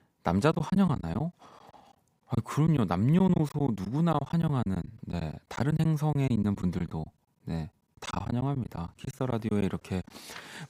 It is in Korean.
남자도 환영하나요? 아, 그럼요. 남녀노소 누구나 환영하는 네. 다른 행성에 있는 분들도 네. 다 환영합니다. 키스 터 라디오에 이렇게